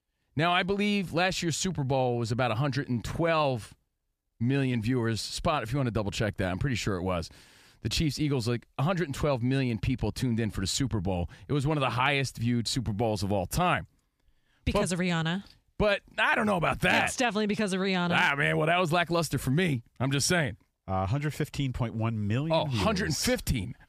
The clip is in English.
Now I believe last year's Super Bowl was about 112 million viewers, spot if you want to double check that. I'm pretty sure it was. The Chiefs Eagles like 112 million people tuned in for the Super Bowl. It was one of the highest viewed Super Bowls of all time. Because well, of Rihanna. But I don't know about that. That's definitely because of Rihanna. Ah man, well, that was lackluster for me. I'm just saying. 115.1 uh, million. Oh, 115.